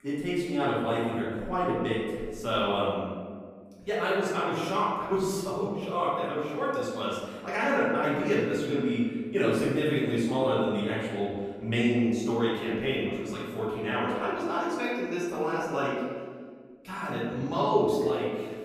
it takes me out of liking her quite a bit. So um yeah, I was I was shocked. I was so shocked at how short this was. Like I had an idea that this was going to be, you know, significantly smaller than the actual main story campaign which was like 14 hours, but I was not expecting this to last like God, at most, like,